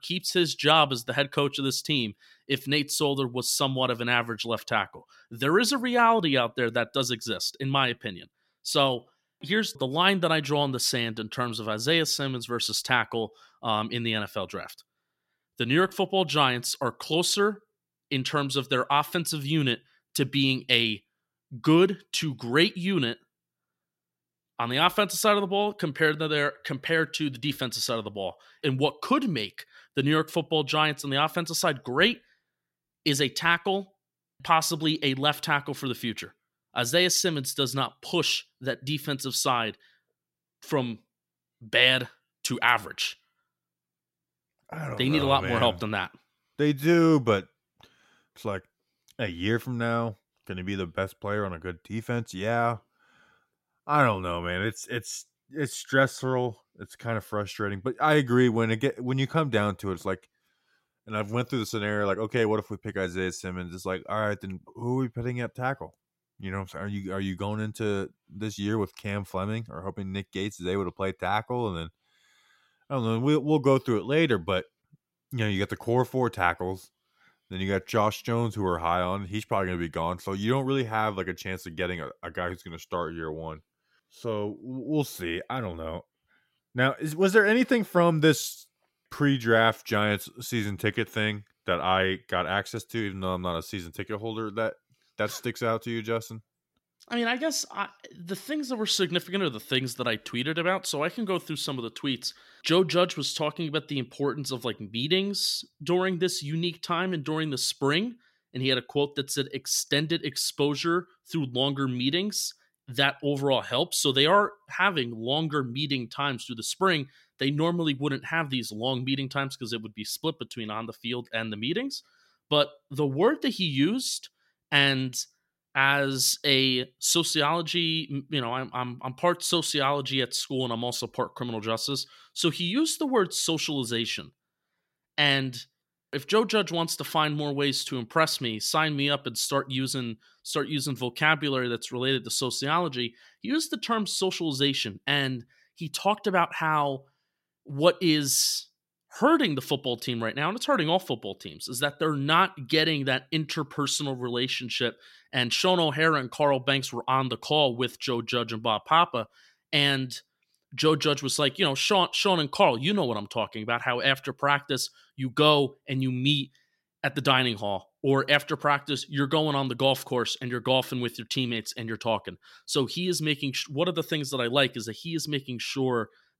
keeps his job as the head coach of this team if Nate Solder was somewhat of an average left tackle. There is a reality out there that does exist, in my opinion. So here's the line that I draw on the sand in terms of Isaiah Simmons versus tackle um, in the NFL draft. The New York football giants are closer... In terms of their offensive unit, to being a good to great unit on the offensive side of the ball, compared to their compared to the defensive side of the ball, and what could make the New York Football Giants on the offensive side great is a tackle, possibly a left tackle for the future. Isaiah Simmons does not push that defensive side from bad to average. I don't they know, need a lot man. more help than that. They do, but. It's like a year from now, going to be the best player on a good defense? Yeah, I don't know, man. It's it's it's stressful. It's kind of frustrating. But I agree. When it get, when you come down to it, it's like, and I've went through the scenario. Like, okay, what if we pick Isaiah Simmons? It's like, all right, then who are we putting up tackle? You know, are you are you going into this year with Cam Fleming or hoping Nick Gates is able to play tackle? And then I don't know. We we'll, we'll go through it later. But you know, you got the core four tackles then you got josh jones who are high on he's probably gonna be gone so you don't really have like a chance of getting a, a guy who's gonna start year one so we'll see i don't know now is, was there anything from this pre-draft giants season ticket thing that i got access to even though i'm not a season ticket holder that that sticks out to you justin I mean, I guess I, the things that were significant are the things that I tweeted about. So I can go through some of the tweets. Joe Judge was talking about the importance of like meetings during this unique time and during the spring. And he had a quote that said extended exposure through longer meetings that overall helps. So they are having longer meeting times through the spring. They normally wouldn't have these long meeting times because it would be split between on the field and the meetings. But the word that he used and as a sociology, you know, I'm, I'm I'm part sociology at school, and I'm also part criminal justice. So he used the word socialization, and if Joe Judge wants to find more ways to impress me, sign me up and start using start using vocabulary that's related to sociology. He used the term socialization, and he talked about how what is. Hurting the football team right now, and it's hurting all football teams, is that they're not getting that interpersonal relationship. And Sean O'Hara and Carl Banks were on the call with Joe Judge and Bob Papa, and Joe Judge was like, "You know, Sean, Sean and Carl, you know what I'm talking about. How after practice you go and you meet at the dining hall, or after practice you're going on the golf course and you're golfing with your teammates and you're talking. So he is making one of the things that I like is that he is making sure